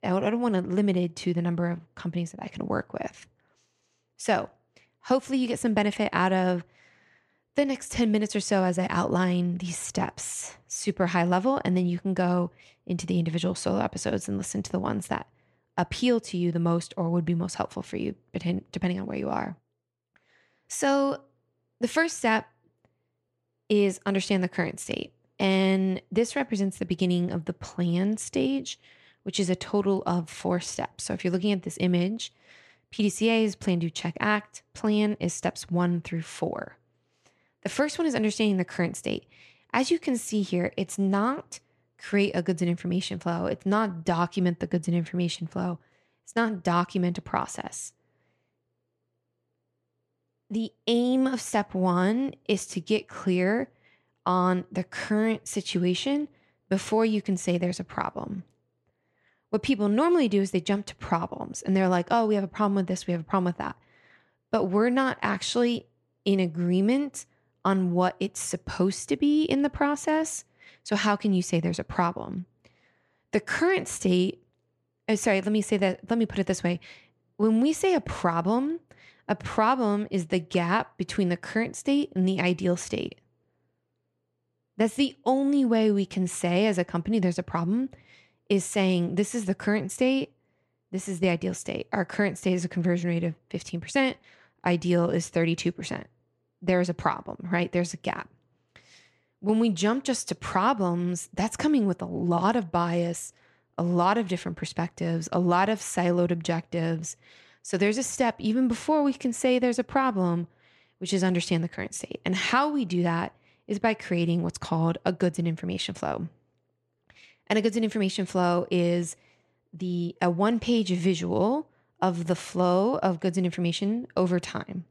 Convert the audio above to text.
I don't want to limit it limited to the number of companies that I can work with. So hopefully you get some benefit out of the next 10 minutes or so as I outline these steps, super high level, and then you can go into the individual solo episodes and listen to the ones that. Appeal to you the most or would be most helpful for you depending on where you are. So the first step is understand the current state. And this represents the beginning of the plan stage, which is a total of four steps. So if you're looking at this image, PDCA is plan, do, check, act. Plan is steps one through four. The first one is understanding the current state. As you can see here, it's not. Create a goods and information flow. It's not document the goods and information flow. It's not document a process. The aim of step one is to get clear on the current situation before you can say there's a problem. What people normally do is they jump to problems and they're like, oh, we have a problem with this, we have a problem with that. But we're not actually in agreement on what it's supposed to be in the process so how can you say there's a problem the current state oh sorry let me say that let me put it this way when we say a problem a problem is the gap between the current state and the ideal state that's the only way we can say as a company there's a problem is saying this is the current state this is the ideal state our current state is a conversion rate of 15% ideal is 32% there's a problem right there's a gap when we jump just to problems, that's coming with a lot of bias, a lot of different perspectives, a lot of siloed objectives. So there's a step even before we can say there's a problem, which is understand the current state. And how we do that is by creating what's called a goods and information flow. And a goods and information flow is the, a one page visual of the flow of goods and information over time.